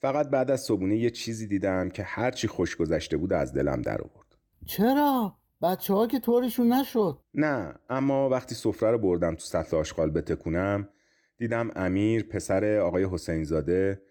فقط بعد از صبونه یه چیزی دیدم که هرچی خوش گذشته بود از دلم در آورد چرا؟ بچه ها که طورشون نشد نه اما وقتی سفره رو بردم تو سطح آشغال بتکونم دیدم امیر پسر آقای حسین زاده